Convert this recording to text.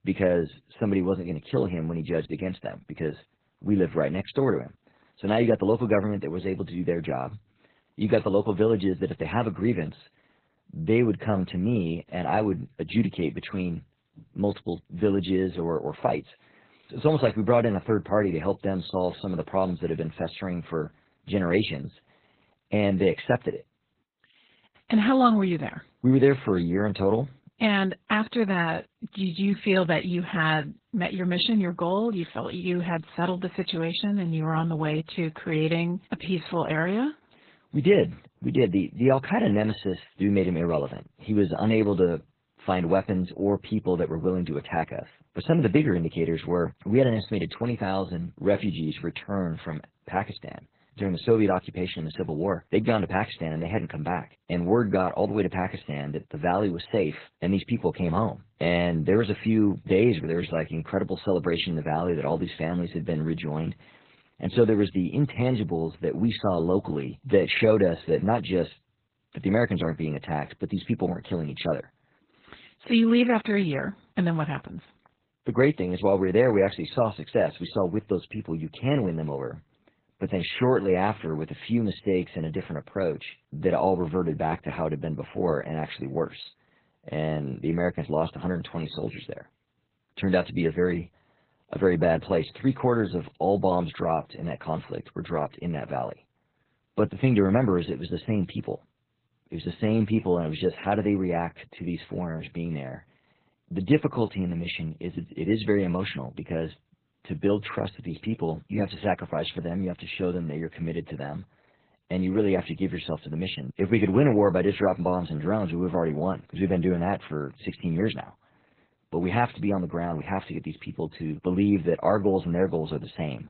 because somebody wasn't going to kill him when he judged against them, because we lived right next door to him. So now you got the local government that was able to do their job. You got the local villages that, if they have a grievance, they would come to me, and I would adjudicate between multiple villages or or fights. So it's almost like we brought in a third party to help them solve some of the problems that have been festering for generations. And they accepted it. And how long were you there? We were there for a year in total. And after that, did you feel that you had met your mission, your goal? You felt you had settled the situation and you were on the way to creating a peaceful area? We did. We did. The, the al-Qaeda nemesis, we made him irrelevant. He was unable to find weapons or people that were willing to attack us. But some of the bigger indicators were we had an estimated 20,000 refugees return from Pakistan. During the Soviet occupation and the Civil War, they'd gone to Pakistan and they hadn't come back. And word got all the way to Pakistan that the valley was safe and these people came home. And there was a few days where there was like incredible celebration in the valley that all these families had been rejoined. And so there was the intangibles that we saw locally that showed us that not just that the Americans aren't being attacked, but these people weren't killing each other. So you leave after a year, and then what happens? The great thing is while we were there, we actually saw success. We saw with those people you can win them over. But then, shortly after, with a few mistakes and a different approach, that all reverted back to how it had been before, and actually worse. And the Americans lost 120 soldiers there. It turned out to be a very, a very bad place. Three quarters of all bombs dropped in that conflict were dropped in that valley. But the thing to remember is, it was the same people. It was the same people, and it was just how do they react to these foreigners being there? The difficulty in the mission is, it, it is very emotional because. To build trust with these people, you have to sacrifice for them. You have to show them that you're committed to them. And you really have to give yourself to the mission. If we could win a war by just dropping bombs and drones, we would have already won because we've been doing that for 16 years now. But we have to be on the ground. We have to get these people to believe that our goals and their goals are the same.